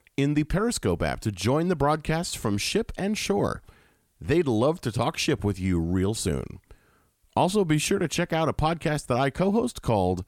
in the Periscope app to join the broadcasts from Ship and Shore. They'd love to talk ship with you real soon. Also, be sure to check out a podcast that I co host called